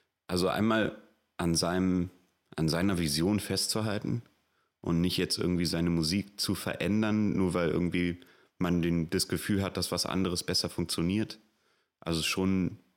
also einmal an seinem an seiner Vision festzuhalten und nicht jetzt irgendwie seine Musik zu verändern, nur weil irgendwie man den, das Gefühl hat, dass was anderes besser funktioniert. Also schon